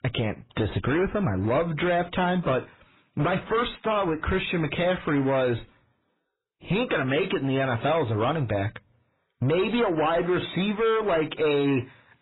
I can't disagree with him. I love draft time, but my first thought with Christian McCaffrey was he ain't gonna make it in the NFL as a running back. Maybe a wide receiver, like a.